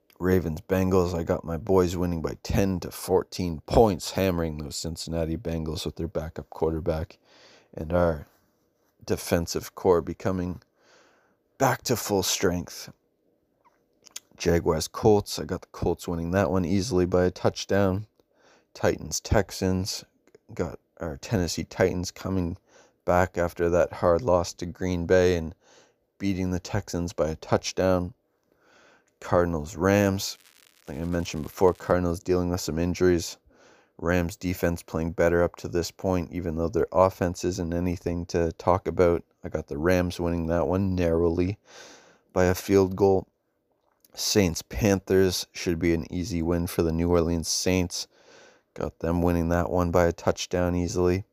Ravens, Bengals, I got my boys winning by 10 to 14 points, hammering those Cincinnati Bengals with their backup quarterback and our defensive core becoming back to full strength. Jaguars Colts. I got the Colts winning that one easily by a touchdown. Titans Texans. Got our Tennessee Titans coming back after that hard loss to Green Bay and beating the Texans by a touchdown. Cardinals Rams. Like I mentioned before, Cardinals dealing with some injuries. Rams defense playing better up to this point, even though their offense isn't anything to talk about. I got the Rams winning that one narrowly by a field goal. Saints Panthers should be an easy win for the New Orleans Saints. Got them winning that one by a touchdown easily.